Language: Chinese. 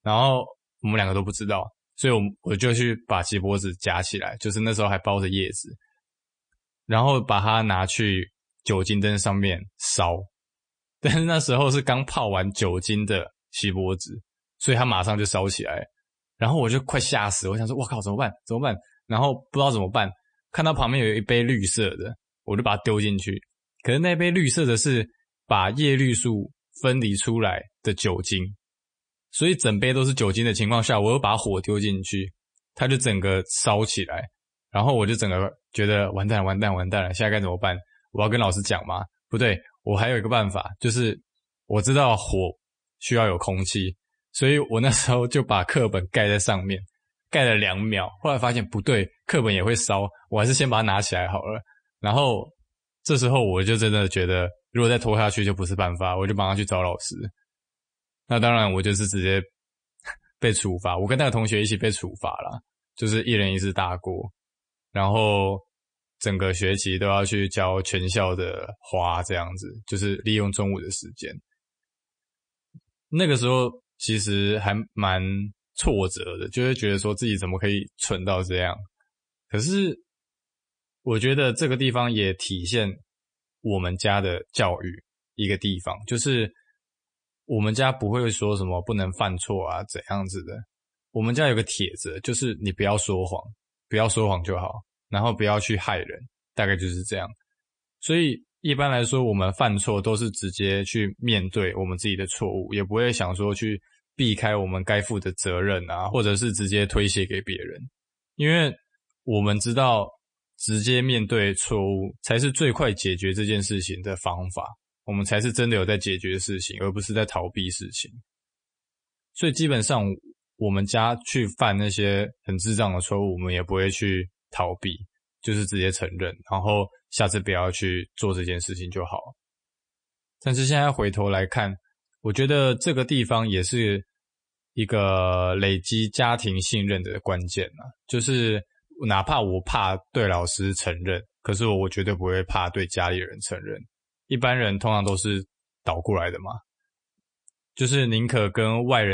然后我们两个都不知道，所以，我我就去把锡箔纸夹起来，就是那时候还包着叶子。然后把它拿去酒精灯上面烧，但是那时候是刚泡完酒精的锡箔纸，所以它马上就烧起来。然后我就快吓死，我想说：“我靠，怎么办？怎么办？”然后不知道怎么办，看到旁边有一杯绿色的，我就把它丢进去。可是那杯绿色的是把叶绿素分离出来的酒精，所以整杯都是酒精的情况下，我又把火丢进去，它就整个烧起来。然后我就整个觉得完蛋了完蛋了完蛋了，现在该怎么办？我要跟老师讲吗？不对，我还有一个办法，就是我知道火需要有空气，所以我那时候就把课本盖在上面，盖了两秒，后来发现不对，课本也会烧，我还是先把它拿起来好了。然后这时候我就真的觉得，如果再拖下去就不是办法，我就马上去找老师。那当然，我就是直接被处罚，我跟那个同学一起被处罚了，就是一人一只大锅。然后整个学期都要去教全校的花，这样子就是利用中午的时间。那个时候其实还蛮挫折的，就会、是、觉得说自己怎么可以蠢到这样。可是我觉得这个地方也体现我们家的教育一个地方，就是我们家不会说什么不能犯错啊，怎样子的。我们家有个帖子，就是你不要说谎，不要说谎就好。然后不要去害人，大概就是这样。所以一般来说，我们犯错都是直接去面对我们自己的错误，也不会想说去避开我们该负的责任啊，或者是直接推卸给别人。因为我们知道，直接面对错误才是最快解决这件事情的方法。我们才是真的有在解决事情，而不是在逃避事情。所以基本上，我们家去犯那些很智障的错误，我们也不会去。逃避就是直接承认，然后下次不要去做这件事情就好。但是现在回头来看，我觉得这个地方也是一个累积家庭信任的关键啊。就是哪怕我怕对老师承认，可是我绝对不会怕对家里人承认。一般人通常都是倒过来的嘛，就是宁可跟外